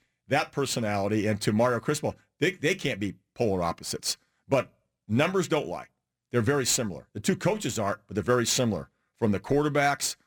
that personality and to Mario Cristobal, they, they can't be polar opposites. But numbers don't lie. They're very similar. The two coaches aren't, but they're very similar from the quarterbacks